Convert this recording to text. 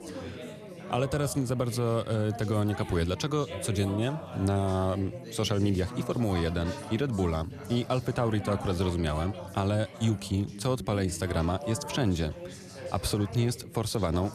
Ale teraz nie za bardzo y, tego nie kapuję. Dlaczego codziennie na social mediach i Formuły 1, i Red Bulla, i Alfy Tauri to akurat zrozumiałem, ale Yuki, co odpala Instagrama, jest wszędzie? Absolutnie jest forsowaną